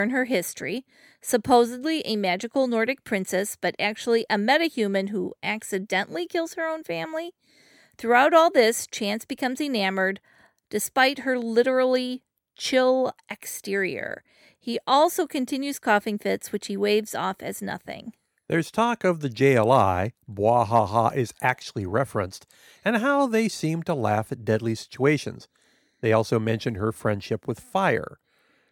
her history. Supposedly a magical Nordic princess, but actually a metahuman who accidentally kills her own family. Throughout all this, Chance becomes enamored, despite her literally chill exterior. He also continues coughing fits, which he waves off as nothing. There's talk of the JLI, Bwahaha is actually referenced, and how they seem to laugh at deadly situations. They also mention her friendship with Fire.